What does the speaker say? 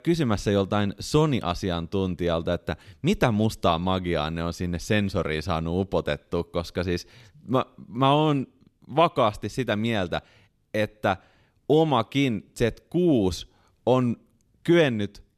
kysymässä joltain Sony-asiantuntijalta, että mitä mustaa magiaa ne on sinne sensoriin saanut upotettu. koska siis mä, mä oon vakaasti sitä mieltä, että Omakin Z6 on kyennyt